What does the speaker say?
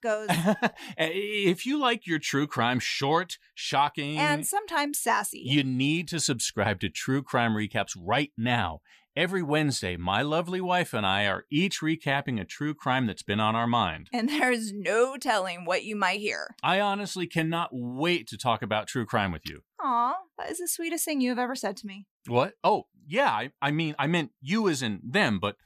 goes. if you like your true crime short, shocking, and sometimes sassy, you need to subscribe to True Crime Recaps right now. Every Wednesday, my lovely wife and I are each recapping a true crime that's been on our mind. And there's no telling what you might hear. I honestly cannot wait to talk about true crime with you. Aw, that is the sweetest thing you've ever said to me. What? Oh, yeah. I, I mean, I meant you as in them, but